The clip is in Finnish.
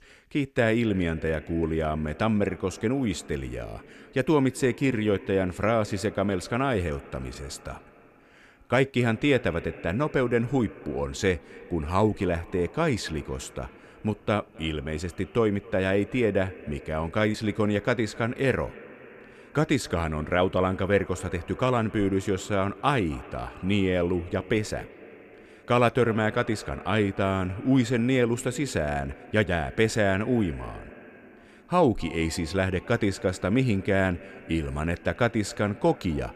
kiittää ilmiöntä kuuliaamme Tammerkosken uistelijaa ja tuomitsee kirjoittajan fraasi melskan aiheuttamisesta. Kaikkihan tietävät, että nopeuden huippu on se, kun hauki lähtee kaislikosta, mutta ilmeisesti toimittaja ei tiedä, mikä on kaislikon ja katiskan ero. Katiskahan on rautalankaverkosta tehty kalanpyydys, jossa on aita, nielu ja pesä. Kala törmää katiskan aitaan, uisen nielusta sisään ja jää pesään uimaan. Hauki ei siis lähde katiskasta mihinkään ilman, että katiskan kokija